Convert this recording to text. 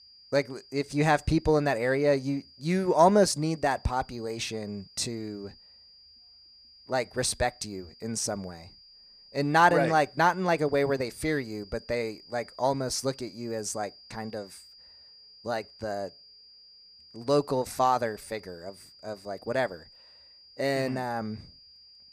like if you have people in that area you you almost need that population to like respect you in some way and not right. in like not in like a way where they fear you but they like almost look at you as like kind of like the Local father figure of of like whatever, and mm-hmm.